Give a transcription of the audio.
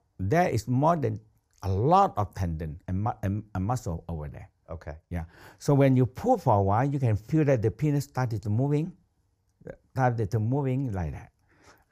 There is more than a lot of tendon and, mu- and a muscle over there. Okay. Yeah. So when you pull for a while, you can feel that the penis started to moving, started to moving like that.